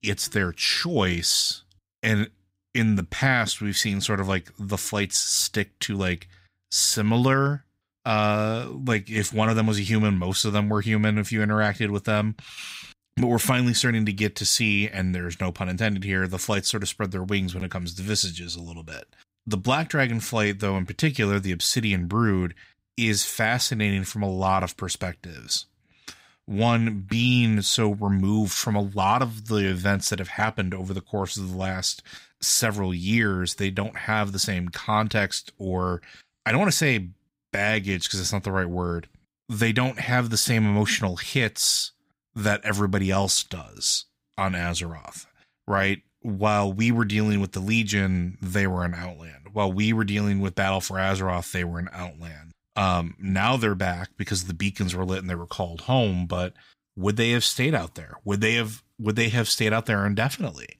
it's their choice. And in the past, we've seen sort of like the flights stick to like similar, uh, like if one of them was a human, most of them were human if you interacted with them. But we're finally starting to get to see, and there's no pun intended here, the flights sort of spread their wings when it comes to visages a little bit. The black dragon flight, though, in particular, the obsidian brood. Is fascinating from a lot of perspectives. One being so removed from a lot of the events that have happened over the course of the last several years, they don't have the same context or I don't want to say baggage because it's not the right word. They don't have the same emotional hits that everybody else does on Azeroth, right? While we were dealing with the Legion, they were an Outland. While we were dealing with Battle for Azeroth, they were an Outland. Um. Now they're back because the beacons were lit and they were called home. But would they have stayed out there? Would they have? Would they have stayed out there indefinitely?